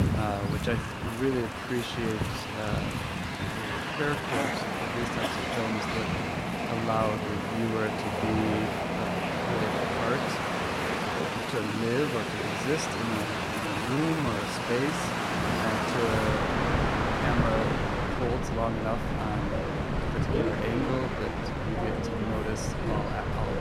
which I th- really appreciate. Uh, the the character of these types of films that allow the viewer to be uh, really a part, or, or to live or to exist in a in a room or a space, and to uh, the the camera holds long enough on. A particular angle that you get to notice all all